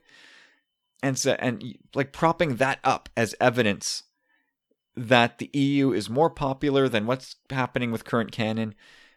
and so and like propping that up as evidence that the EU is more popular than what's happening with current canon,